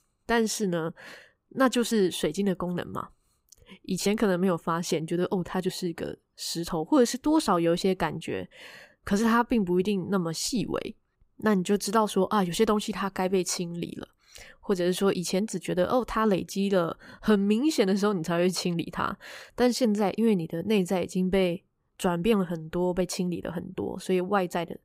，但是呢，那就是水晶的功能嘛。以前可能没有发现，觉得哦，它就是一个石头，或者是多少有一些感觉。可是它并不一定那么细微，那你就知道说啊，有些东西它该被清理了，或者是说以前只觉得哦，它累积了很明显的时候你才会清理它，但现在因为你的内在已经被转变了很多，被清理了很多，所以外在的